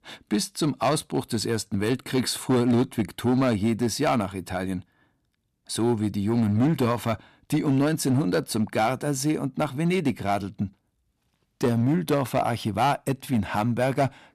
Bis zum Ausbruch des Ersten Weltkriegs fuhr Ludwig Thoma jedes Jahr nach Italien. So wie die jungen Mühldorfer, die um 1900 zum Gardasee und nach Venedig radelten. Der Mühldorfer Archivar Edwin Hamberger